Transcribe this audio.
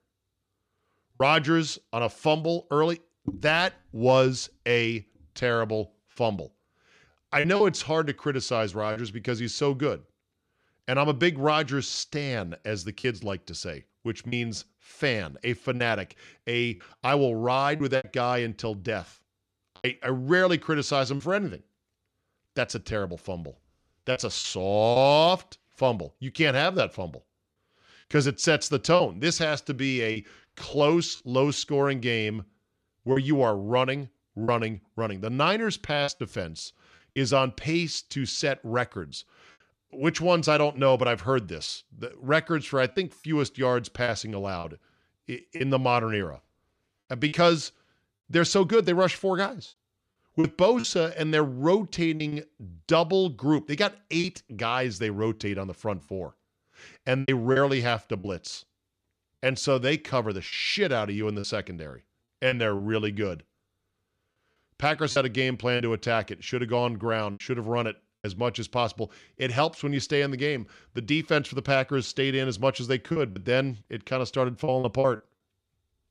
Rodgers on a fumble early. That was a terrible fumble. I know it's hard to criticize Rogers because he's so good. And I'm a big Rogers stan, as the kids like to say, which means fan, a fanatic, a I will ride with that guy until death. I, I rarely criticize him for anything. That's a terrible fumble. That's a soft fumble. You can't have that fumble because it sets the tone. This has to be a close, low-scoring game where you are running running running the niners pass defense is on pace to set records which ones i don't know but i've heard this the records for i think fewest yards passing allowed in the modern era because they're so good they rush four guys with bosa and their rotating double group they got eight guys they rotate on the front four and they rarely have to blitz and so they cover the shit out of you in the secondary and they're really good. Packers had a game plan to attack it. Should have gone ground, should have run it as much as possible. It helps when you stay in the game. The defense for the Packers stayed in as much as they could, but then it kind of started falling apart.